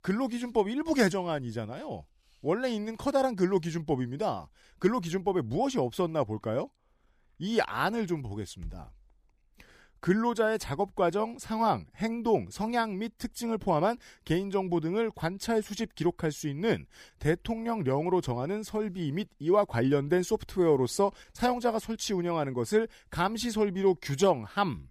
근로기준법 일부 개정안이잖아요? 원래 있는 커다란 근로기준법입니다. 근로기준법에 무엇이 없었나 볼까요? 이 안을 좀 보겠습니다. 근로자의 작업 과정, 상황, 행동, 성향 및 특징을 포함한 개인정보 등을 관찰 수집 기록할 수 있는 대통령령으로 정하는 설비 및 이와 관련된 소프트웨어로서 사용자가 설치 운영하는 것을 감시설비로 규정함.